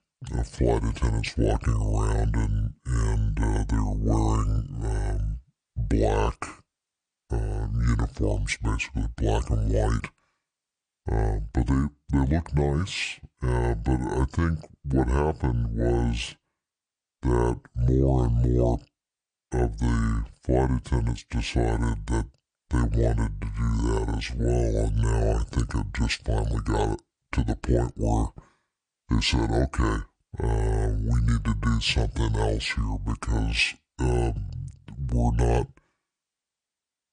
flight attendants walking around and and uh, they're wearing um, black uh, uniforms, basically black and white. Uh, but they they look nice. Uh, but I think what happened was that more and more of the flight attendants decided that they wanted to do that as well. And now I think it just finally got to the point where they said, "Okay, uh, we need to do something else here because um, we're not